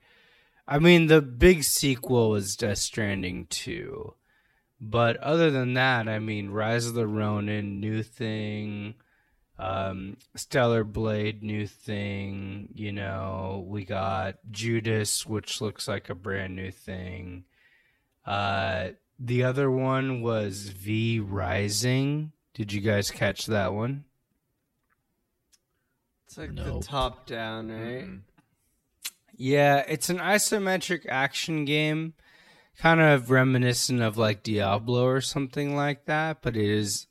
I mean, the big sequel was Death Stranding too. But other than that, I mean, Rise of the Ronin, new thing. Um, Stellar Blade, new thing. You know, we got Judas, which looks like a brand new thing. Uh, the other one was V Rising. Did you guys catch that one? Like nope. the top down, right? Mm. Yeah, it's an isometric action game, kind of reminiscent of like Diablo or something like that. But it is